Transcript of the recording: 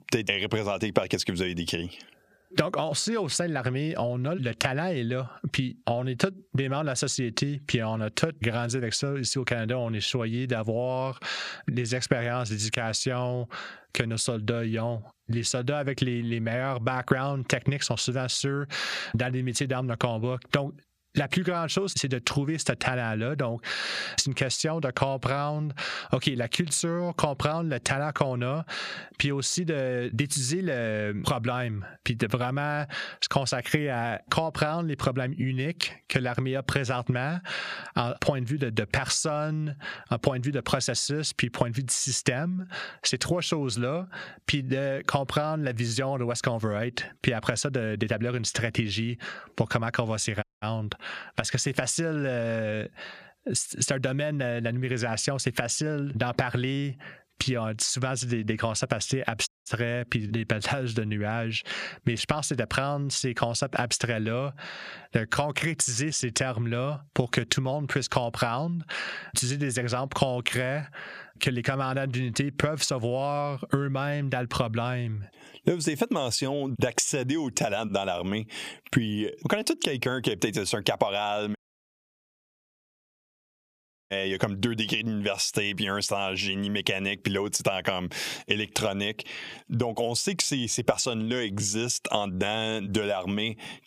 représenté par ce que vous avez décrit? Donc, aussi, au sein de l'armée, on a... Le talent est là, puis on est tous des membres de la société, puis on a tous grandi avec ça. Ici, au Canada, on est choyé d'avoir les expériences, d'éducation que nos soldats y ont. Les soldats avec les, les meilleurs backgrounds techniques sont souvent ceux dans les métiers d'armes de combat. Donc, la plus grande chose, c'est de trouver ce talent-là. Donc, c'est une question de comprendre, OK, la culture, comprendre le talent qu'on a, puis aussi de, d'étudier le problème, puis de vraiment se consacrer à comprendre les problèmes uniques que l'armée a présentement, en point de vue de, de personnes, en point de vue de processus, puis point de vue de système, ces trois choses-là, puis de comprendre la vision de où est-ce qu'on veut être, puis après ça de, d'établir une stratégie pour comment on va s'y rendre, parce que c'est facile, euh, c'est un domaine de, de la numérisation, c'est facile d'en parler. Puis souvent, c'est des, des concepts assez abstraits puis des passages de nuages. Mais je pense que c'est de prendre ces concepts abstraits là de concrétiser ces termes-là pour que tout le monde puisse comprendre, d'utiliser des exemples concrets que les commandants d'unité peuvent se voir eux-mêmes dans le problème. Là, vous avez fait mention d'accéder aux talents dans l'armée. Puis, vous connaissez quelqu'un qui est peut-être sur un caporal, mais il a comme deux degrés d'université, puis un, c'est en génie mécanique, puis l'autre, c'est en comme électronique. Donc, on sait que ces, ces personnes-là existent en dedans de l'armée.